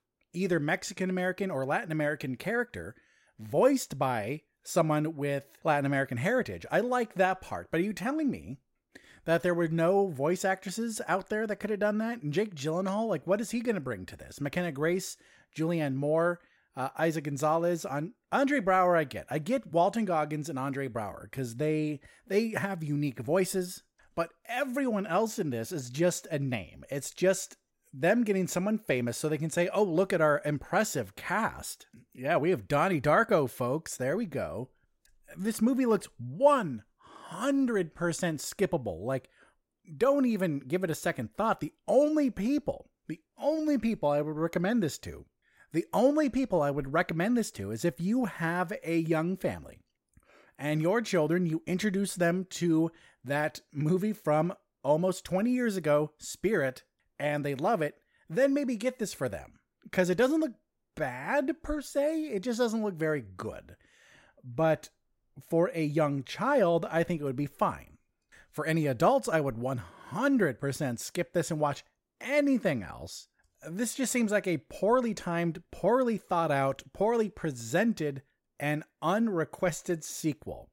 either mexican american or latin american character voiced by someone with latin american heritage i like that part but are you telling me that there were no voice actresses out there that could have done that, and Jake Gyllenhaal—like, what is he going to bring to this? McKenna Grace, Julianne Moore, uh, Isaac Gonzalez, on Andre Brower—I get, I get Walton Goggins and Andre Brower because they they have unique voices, but everyone else in this is just a name. It's just them getting someone famous so they can say, "Oh, look at our impressive cast." Yeah, we have Donnie Darko, folks. There we go. This movie looks one. 100% skippable. Like, don't even give it a second thought. The only people, the only people I would recommend this to, the only people I would recommend this to is if you have a young family and your children, you introduce them to that movie from almost 20 years ago, Spirit, and they love it, then maybe get this for them. Because it doesn't look bad per se, it just doesn't look very good. But for a young child, I think it would be fine. For any adults, I would 100% skip this and watch anything else. This just seems like a poorly timed, poorly thought out, poorly presented, and unrequested sequel.